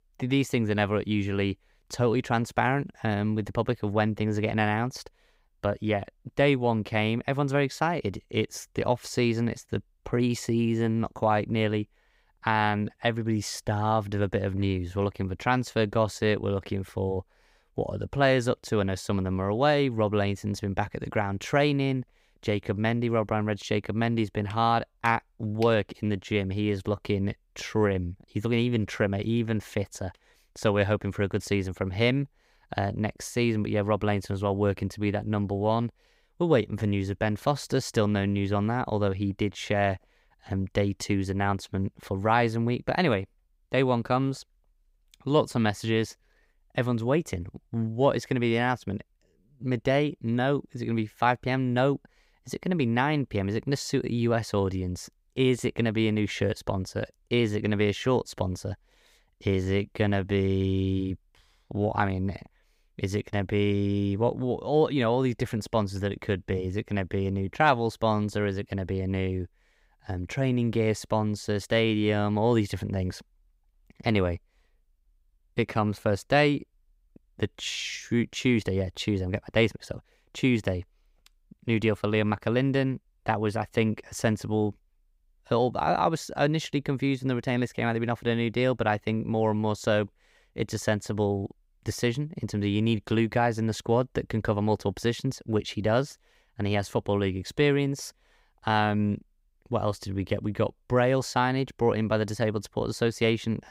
These things are never usually totally transparent um, with the public of when things are getting announced. But yeah, day one came. Everyone's very excited. It's the off season, it's the pre season, not quite nearly. And everybody's starved of a bit of news. We're looking for transfer gossip, we're looking for what are the players up to. I know some of them are away. Rob layton has been back at the ground training. Jacob Mendy, Rob Brown Reds. Jacob Mendy's been hard at work in the gym. He is looking trim. He's looking even trimmer, even fitter. So we're hoping for a good season from him uh, next season. But yeah, Rob Laneton as well, working to be that number one. We're waiting for news of Ben Foster. Still no news on that, although he did share um, day two's announcement for Rising Week. But anyway, day one comes. Lots of messages. Everyone's waiting. What is going to be the announcement? Midday? No. Is it going to be 5 pm? No is it going to be 9pm? is it going to suit a us audience? is it going to be a new shirt sponsor? is it going to be a short sponsor? is it going to be what well, i mean is it going to be what, what all you know all these different sponsors that it could be? is it going to be a new travel sponsor is it going to be a new um, training gear sponsor stadium all these different things? anyway it comes first day the ch- tuesday yeah tuesday i'm getting my days mixed up tuesday New deal for Leon McAlinden. That was, I think, a sensible. I was initially confused when the retain list came out, they've been offered a new deal, but I think more and more so, it's a sensible decision in terms of you need glue guys in the squad that can cover multiple positions, which he does, and he has Football League experience. Um, what else did we get? We got Braille signage brought in by the Disabled Sports Association,